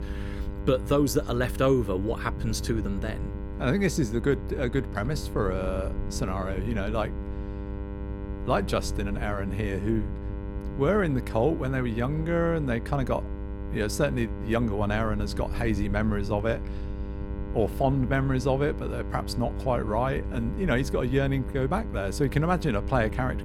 those that are left over, what happens to them then? I think this is a good a good premise for a scenario. You know, like like Justin and Aaron here, who were in the cult when they were younger and they kind of got you know certainly the younger one aaron has got hazy memories of it or fond memories of it but they're perhaps not quite right and you know he's got a yearning to go back there so you can imagine a player